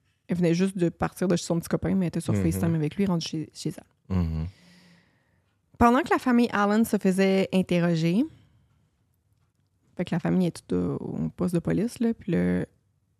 venait juste de partir de chez son petit copain, mais elle était sur mmh. FaceTime avec lui rendue chez, chez elle. Mmh. Pendant que la famille Allen se faisait interroger. Fait que la famille est tout au, au poste de police là, puis